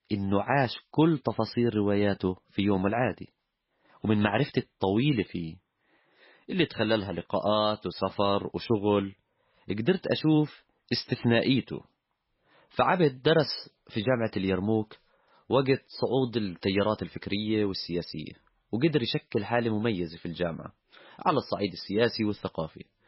انه عاش كل تفاصيل رواياته في يوم العادي ومن معرفتي الطويله فيه اللي تخللها لقاءات وسفر وشغل قدرت اشوف استثنائيته فعبد درس في جامعه اليرموك وقت صعود التيارات الفكريه والسياسيه وقدر يشكل حالة مميزة في الجامعة على الصعيد السياسي والثقافي